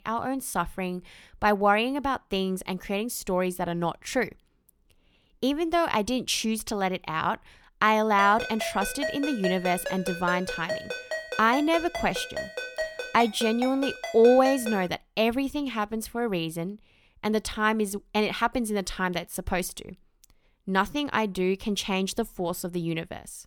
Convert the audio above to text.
our own suffering by worrying about things and creating stories that are not true. Even though I didn't choose to let it out, I allowed and trusted in the universe and divine timing. I never question. I genuinely always know that everything happens for a reason. And the time is and it happens in the time that's supposed to. Nothing I do can change the force of the universe.